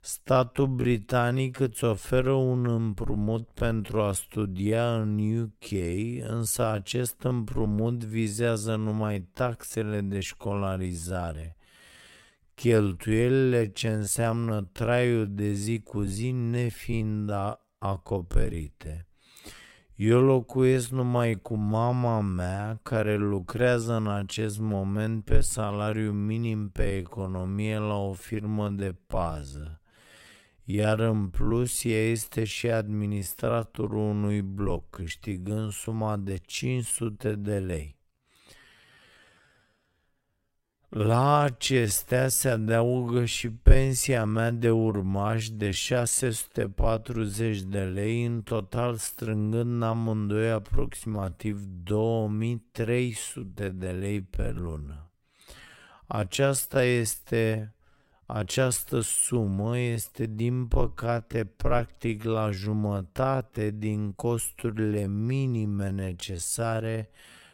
Statul britanic îți oferă un împrumut pentru a studia în UK, însă acest împrumut vizează numai taxele de școlarizare, cheltuielile ce înseamnă traiul de zi cu zi nefiind acoperite. Eu locuiesc numai cu mama mea, care lucrează în acest moment pe salariu minim pe economie la o firmă de pază, iar în plus ea este și administratorul unui bloc, câștigând suma de 500 de lei. La acestea se adaugă și pensia mea de urmași de 640 de lei, în total strângând amândoi aproximativ 2300 de lei pe lună. Aceasta este, această sumă este, din păcate, practic la jumătate din costurile minime necesare